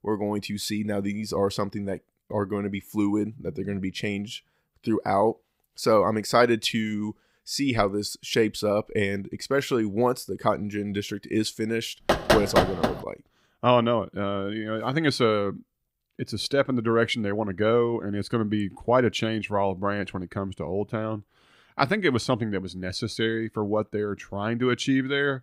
we're going to see now. These are something that are going to be fluid; that they're going to be changed throughout. So I'm excited to see how this shapes up, and especially once the Cotton Gin District is finished, what it's all going to look like. Oh no, uh, you know, I think it's a it's a step in the direction they want to go, and it's going to be quite a change for all of Branch when it comes to Old Town. I think it was something that was necessary for what they are trying to achieve there.